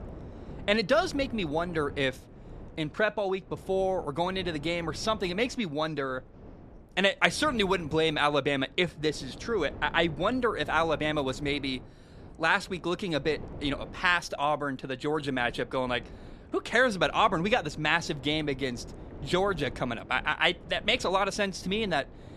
And it does make me wonder if. In prep all week before, or going into the game, or something, it makes me wonder. And I, I certainly wouldn't blame Alabama if this is true. I, I wonder if Alabama was maybe last week looking a bit, you know, past Auburn to the Georgia matchup, going like, "Who cares about Auburn? We got this massive game against Georgia coming up." I, I, I that makes a lot of sense to me, and that